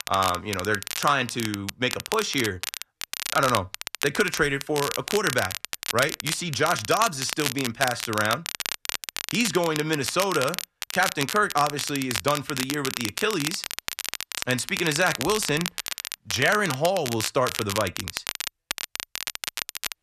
Um, you know, they're trying to make a push here. I don't know. They could have traded for a quarterback, right? You see, Josh Dobbs is still being passed around. He's going to Minnesota. Captain Kirk obviously is done for the year with the Achilles. And speaking of Zach Wilson, Jaron Hall will start for the Vikings.